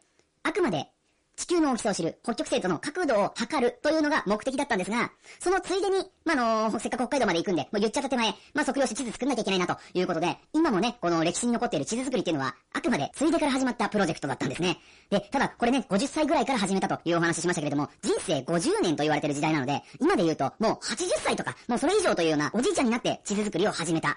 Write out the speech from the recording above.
、あくまで地球の大きさを知る北極星との角度を測るというのが目的だったんですがそのついでに、まあのー、せっかく北海道まで行くんでもう言っちゃった手前、まあ、測量して地図作んなきゃいけないなということで今もねこの歴史に残っている地図作りっていうのはあくまでついでから始まったプロジェクトだったんですね。でただ、これね50歳ぐらいから始めたというお話し,しましたけれども人生50年と言われている時代なので今で言うともう80歳とかもうそれ以上というようなおじいちゃんになって地図作りを始めた